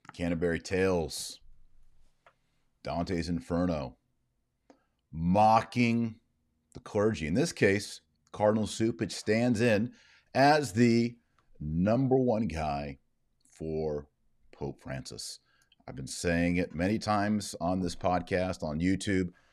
Canterbury Tales, Dante's Inferno, mocking the clergy. In this case, Cardinal Supich stands in as the number one guy for Pope Francis. I've been saying it many times on this podcast, on YouTube.